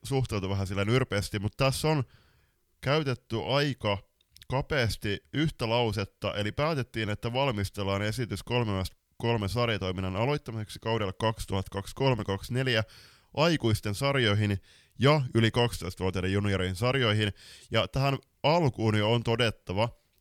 suhtautunut vähän sillä nyrpeästi, mutta tässä on käytetty aika kapeasti yhtä lausetta, eli päätettiin, että valmistellaan esitys kolme. Kolme sarjatoiminnan aloittamiseksi kaudella 2023-2024 aikuisten sarjoihin ja yli 12-vuotiaiden juniorien sarjoihin. Ja tähän alkuun jo on todettava,